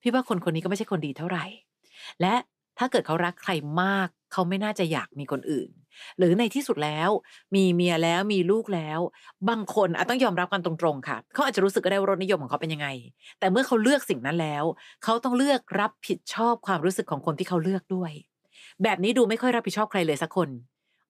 พี่ว่าคนคนนี้ก็ไม่ใช่คนดีเท่าไหร่และถ non- war- like, like, like oh, mm-hmm. ้าเกิดเขารักใครมากเขาไม่น Rashad- ่าจะอยากมีคนอื่นหรือในที่สุดแล้วมีเมียแล้วมีลูกแล้วบางคนอต้องยอมรับกันตรงๆค่ะเขาอาจจะรู้สึกได้วรสนิยมของเขาเป็นยังไงแต่เมื่อเขาเลือกสิ่งนั้นแล้วเขาต้องเลือกรับผิดชอบความรู้สึกของคนที่เขาเลือกด้วยแบบนี้ดูไม่ค่อยรับผิดชอบใครเลยสักคนอ